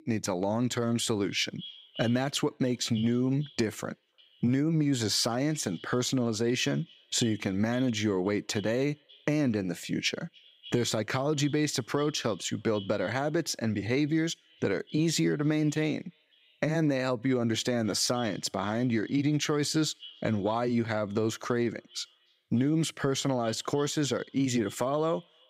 needs a long-term solution. And that's what makes Noom different. Noom uses science and personalization. So, you can manage your weight today and in the future. Their psychology based approach helps you build better habits and behaviors that are easier to maintain. And they help you understand the science behind your eating choices and why you have those cravings. Noom's personalized courses are easy to follow